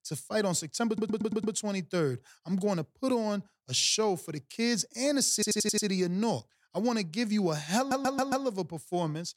to fight on September 23rd. I'm going to put on a show for the kids and the city of Newark. I want to give you a hell of a performance.